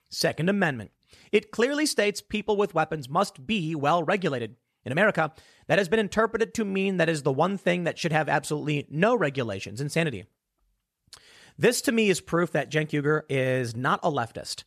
Second Amendment." it clearly states people with weapons must be well regulated in america that has been interpreted to mean that is the one thing that should have absolutely no regulations insanity this to me is proof that jen kuger is not a leftist